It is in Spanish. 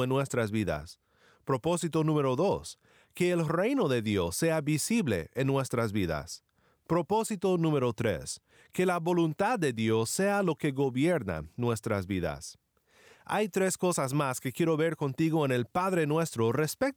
en nuestras vidas. Propósito número dos: Que el reino de Dios sea visible en nuestras vidas. Propósito número tres: Que la voluntad de Dios sea lo que gobierna nuestras vidas. Hay tres cosas más que quiero ver contigo en el Padre Nuestro